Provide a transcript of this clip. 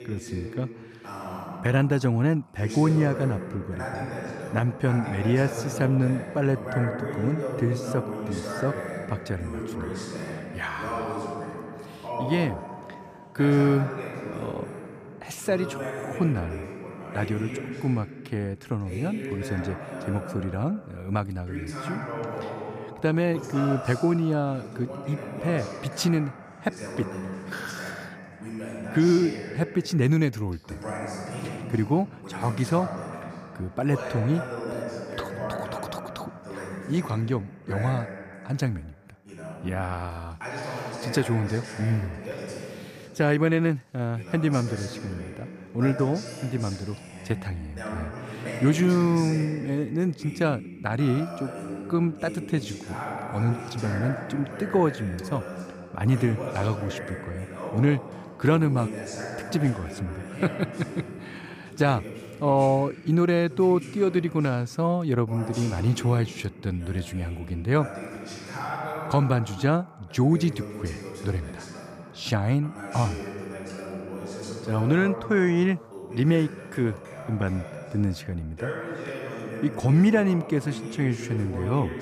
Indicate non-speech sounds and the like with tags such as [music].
그렇습니까? 베란다 정원엔 베고니아가 나풀거리고 남편 메리아스 삶는 빨래통 뚜껑은 들썩들썩 박자를 맞추네요. 야 이게 그어 햇살이 좋은 날 라디오를 조그맣게 틀어놓으면 거기서 이제 제 목소리랑 음악이 나가겠죠. 그 다음에 그 베고니아 그 잎에 비치는 햇빛 그 햇빛이 내 눈에 들어올 때 그리고 저기서 그 빨래통이 톡톡톡톡톡. 이야, 이 광경 영화 한 장면입니다. 이야, 진짜 좋은데요? 음 자, 이번에는 어, 핸디맘대로 시간입니다. 오늘도 핸디맘대로 재탕이에요. 예 요즘에는 진짜 날이 조금 따뜻해지고 어느 지방에는 좀 뜨거워지면서 많이들 나가고 싶을 거예요. 오늘 그런 음악 특집인 것 같습니다. [laughs] 자, 어이 노래 또띄워드리고 나서 여러분들이 많이 좋아해 주셨던 노래 중에 한 곡인데요. 건반 주자 조지 드쿠의 노래입니다. Shine On. 자, 오늘은 토요일 리메이크 음반 듣는 시간입니다. 이 권미라님께서 신청해 주셨는데요.